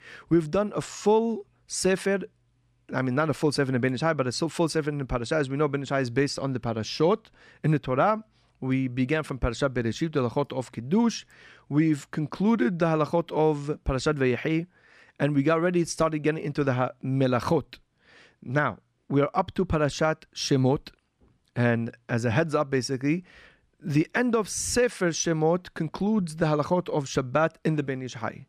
We've done a full sefer. I mean, not a full seven in Benishai, but a full seven in parashat. As we know, Benishai is based on the Parashot in the Torah. We began from Parashat Bereshit, the Lachot of Kiddush. We've concluded the Halachot of Parashat Vayechi. and we got ready to start getting into the Melachot. Now, we are up to Parashat Shemot, and as a heads up, basically, the end of Sefer Shemot concludes the halachot of Shabbat in the Ben